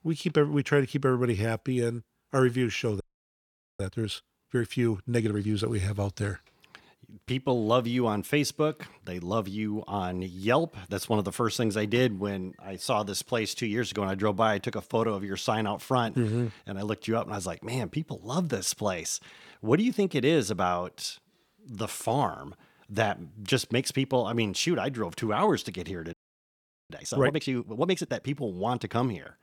we, keep every, we try to keep everybody happy, and our reviews show that there's very few negative reviews that we have out there people love you on facebook they love you on yelp that's one of the first things i did when i saw this place 2 years ago and i drove by i took a photo of your sign out front mm-hmm. and i looked you up and i was like man people love this place what do you think it is about the farm that just makes people i mean shoot i drove 2 hours to get here today so right. what makes you what makes it that people want to come here